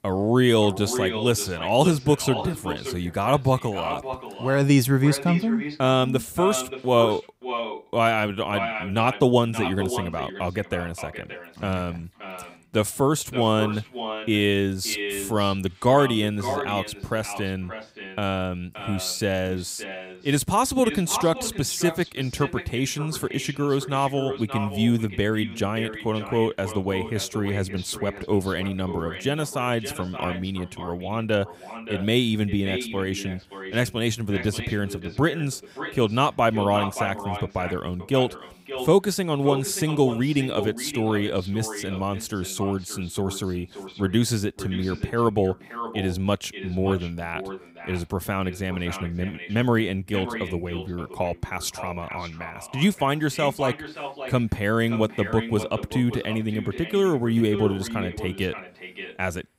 a real just like listen all his books are different so you gotta buckle up where are these reviews come from um the first well I, I i not the ones that you're gonna sing about i'll get there in a second okay. um the first one is from the guardian this is alex preston um who says it is possible to construct specific interpretations for Ishiguro's novel. We can view the buried giant, quote unquote, as the way history has been swept over any number of genocides, from Armenia to Rwanda. It may even be an exploration an explanation for the disappearance of the Britons, killed not by marauding Saxons, but by their own guilt. Focusing on one single reading of its story of mists and monsters, swords and sorcery reduces it to mere parable. It is much more than that. It is a profound examination of mem- memory and guilt of the way we recall past trauma en masse. Did you find yourself like comparing what the book was up to to anything in particular, or were you able to just kind of take it as it